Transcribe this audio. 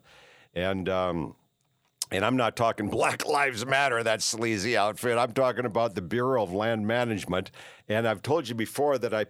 And. Um, and I'm not talking Black Lives Matter, that sleazy outfit. I'm talking about the Bureau of Land Management. And I've told you before that I